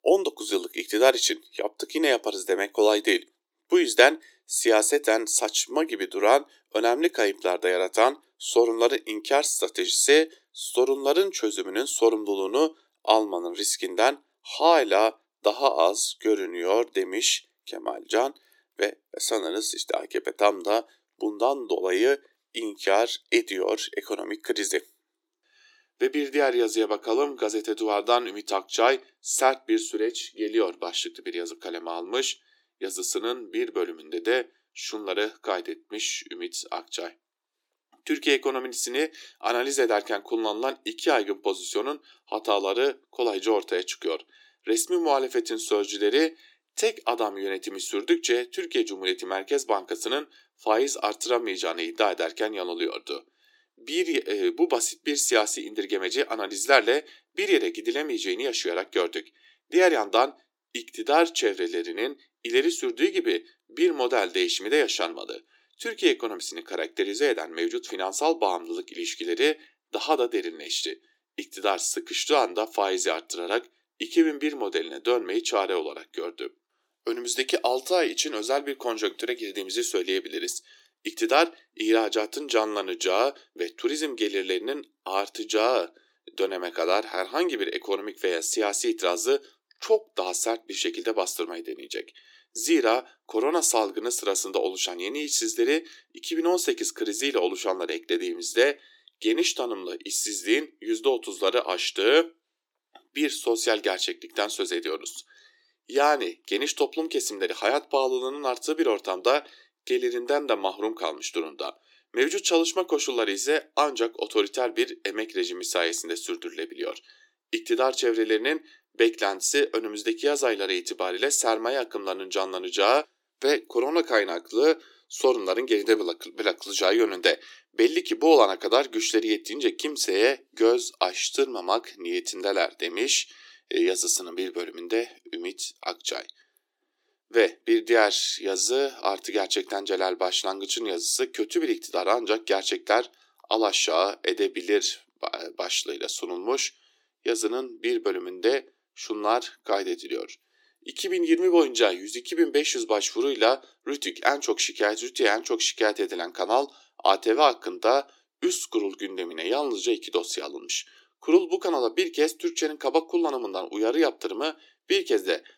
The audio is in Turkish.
19 yıllık iktidar için yaptık yine yaparız demek kolay değil. Bu yüzden siyaseten saçma gibi duran, önemli kayıplarda yaratan sorunları inkar stratejisi, sorunların çözümünün sorumluluğunu almanın riskinden hala daha az görünüyor demiş Kemalcan ve, ve sanırız işte AKP tam da bundan dolayı inkar ediyor ekonomik krizi. Ve bir diğer yazıya bakalım. Gazete Duvar'dan Ümit Akçay Sert bir süreç geliyor başlıklı bir yazı kaleme almış yazısının bir bölümünde de şunları kaydetmiş Ümit Akçay. Türkiye ekonomisini analiz ederken kullanılan iki aygın pozisyonun hataları kolayca ortaya çıkıyor. Resmi muhalefetin sözcüleri tek adam yönetimi sürdükçe Türkiye Cumhuriyeti Merkez Bankası'nın faiz artıramayacağını iddia ederken yanılıyordu. Bir, e, bu basit bir siyasi indirgemeci analizlerle bir yere gidilemeyeceğini yaşayarak gördük. Diğer yandan iktidar çevrelerinin ileri sürdüğü gibi bir model değişimi de yaşanmadı. Türkiye ekonomisini karakterize eden mevcut finansal bağımlılık ilişkileri daha da derinleşti. İktidar sıkıştığı anda faizi arttırarak 2001 modeline dönmeyi çare olarak gördü. Önümüzdeki 6 ay için özel bir konjonktüre girdiğimizi söyleyebiliriz. İktidar, ihracatın canlanacağı ve turizm gelirlerinin artacağı döneme kadar herhangi bir ekonomik veya siyasi itirazı çok daha sert bir şekilde bastırmayı deneyecek. Zira korona salgını sırasında oluşan yeni işsizleri 2018 kriziyle oluşanları eklediğimizde geniş tanımlı işsizliğin %30'ları aştığı bir sosyal gerçeklikten söz ediyoruz. Yani geniş toplum kesimleri hayat pahalılığının arttığı bir ortamda gelirinden de mahrum kalmış durumda. Mevcut çalışma koşulları ise ancak otoriter bir emek rejimi sayesinde sürdürülebiliyor. İktidar çevrelerinin beklentisi önümüzdeki yaz ayları itibariyle sermaye akımlarının canlanacağı ve korona kaynaklı sorunların geride bırakılacağı yönünde. Belli ki bu olana kadar güçleri yettiğince kimseye göz açtırmamak niyetindeler demiş yazısının bir bölümünde Ümit Akçay. Ve bir diğer yazı artı gerçekten Celal Başlangıç'ın yazısı Kötü bir iktidar ancak gerçekler al aşağı edebilir başlığıyla sunulmuş yazının bir bölümünde şunlar kaydediliyor. 2020 boyunca 102.500 başvuruyla Rütük en çok şikayet, Rütük'e en çok şikayet edilen kanal ATV hakkında üst kurul gündemine yalnızca iki dosya alınmış. Kurul bu kanala bir kez Türkçenin kaba kullanımından uyarı yaptırımı, bir kez de